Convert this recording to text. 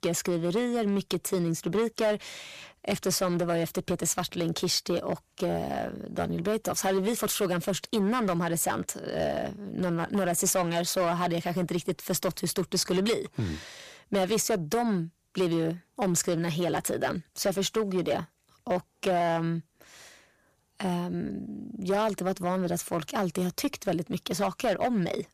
skriverier, mycket tidningsrubriker eftersom det var ju efter Peter Svartling, Kirsti- och Daniel Så Hade vi fått frågan först innan de hade sänt några, några säsonger så hade jag kanske inte riktigt förstått hur stort det skulle bli. Mm. Men jag visste ju att de blev ju omskrivna hela tiden, så jag förstod ju det. Och um, um, Jag har alltid varit van vid att folk alltid har tyckt väldigt mycket saker om mig.